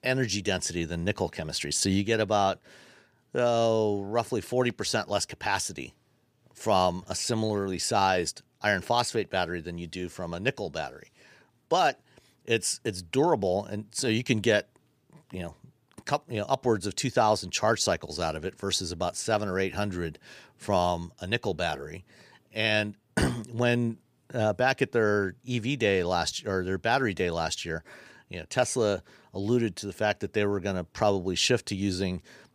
energy density than nickel chemistry. So you get about oh, roughly 40% less capacity. From a similarly sized iron phosphate battery than you do from a nickel battery, but it's it's durable and so you can get you know, a couple, you know upwards of two thousand charge cycles out of it versus about seven or eight hundred from a nickel battery. And when uh, back at their EV day last or their battery day last year, you know Tesla alluded to the fact that they were going to probably shift to using